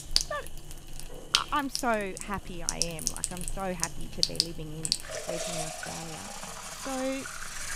But I, I'm so happy I am. Like I'm so happy to be living in regional Australia. So,